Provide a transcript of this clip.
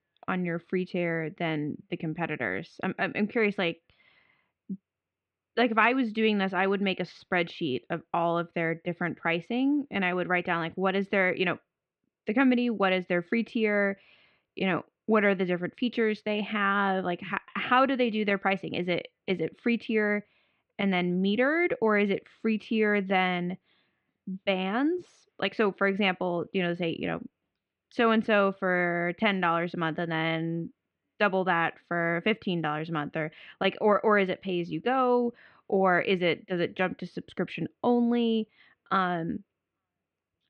on your free tier than the competitors. I'm, I'm curious, like, like if i was doing this i would make a spreadsheet of all of their different pricing and i would write down like what is their you know the company what is their free tier you know what are the different features they have like how, how do they do their pricing is it is it free tier and then metered or is it free tier then bands like so for example you know say you know so and so for ten dollars a month and then double that for fifteen dollars a month or like or or is it pay as you go or is it does it jump to subscription only? Um